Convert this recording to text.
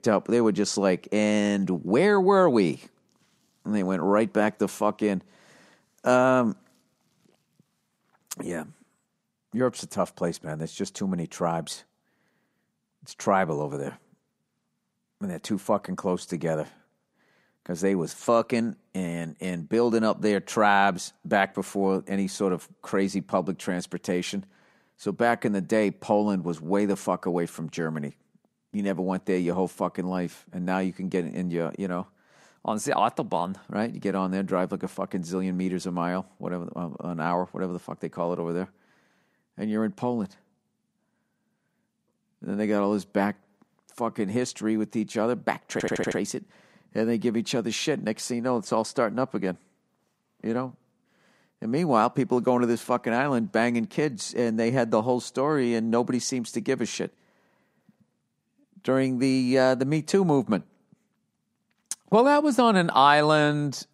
up. They were just like, and where were we? And they went right back to fucking um Yeah. Europe's a tough place, man. There's just too many tribes. It's tribal over there. I and mean, they're too fucking close together. Because they was fucking and and building up their tribes back before any sort of crazy public transportation. So back in the day, Poland was way the fuck away from Germany. You never went there your whole fucking life, and now you can get in your you know on the autobahn, right? You get on there, drive like a fucking zillion meters a mile, whatever, an hour, whatever the fuck they call it over there, and you're in Poland. And Then they got all this back fucking history with each other. backtrace it. And they give each other shit. Next thing you know, it's all starting up again. You know? And meanwhile, people are going to this fucking island, banging kids, and they had the whole story, and nobody seems to give a shit. During the, uh, the Me Too movement. Well, that was on an island,